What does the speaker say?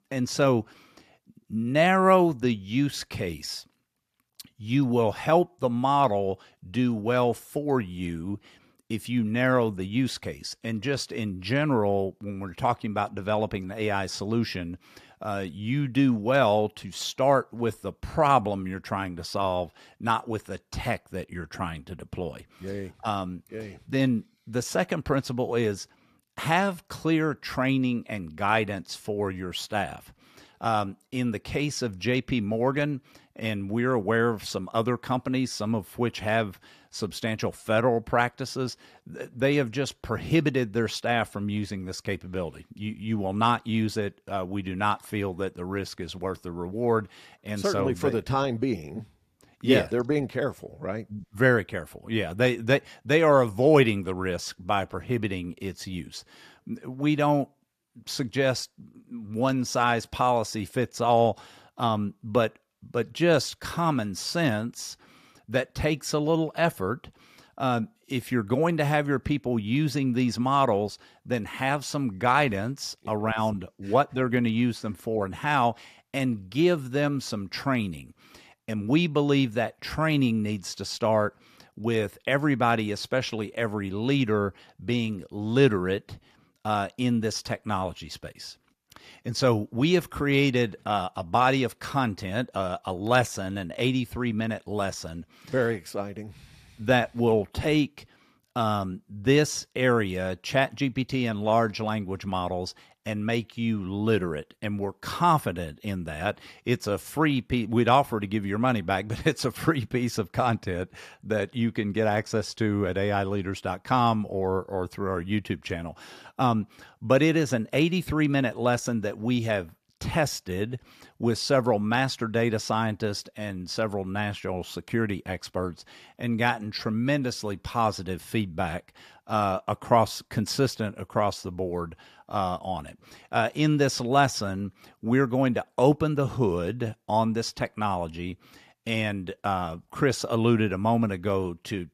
and so narrow the use case. You will help the model do well for you. If you narrow the use case and just in general, when we're talking about developing the AI solution, uh, you do well to start with the problem you're trying to solve, not with the tech that you're trying to deploy. Yay. Um, Yay. Then the second principle is have clear training and guidance for your staff. Um, in the case of JP Morgan, and we're aware of some other companies, some of which have Substantial federal practices; they have just prohibited their staff from using this capability. You you will not use it. Uh, we do not feel that the risk is worth the reward, and certainly so they, for the time being. Yeah, yeah, they're being careful, right? Very careful. Yeah they, they they are avoiding the risk by prohibiting its use. We don't suggest one size policy fits all, um, but but just common sense. That takes a little effort. Uh, if you're going to have your people using these models, then have some guidance yes. around what they're going to use them for and how, and give them some training. And we believe that training needs to start with everybody, especially every leader, being literate uh, in this technology space. And so we have created uh, a body of content, uh, a lesson, an 83-minute lesson. Very exciting. That will take um this area, Chat GPT and large language models, and make you literate. And we're confident in that. It's a free piece we'd offer to give you your money back, but it's a free piece of content that you can get access to at aileaders.com or or through our YouTube channel. Um, but it is an 83-minute lesson that we have Tested with several master data scientists and several national security experts and gotten tremendously positive feedback uh, across consistent across the board uh, on it. Uh, in this lesson, we're going to open the hood on this technology. And uh, Chris alluded a moment ago to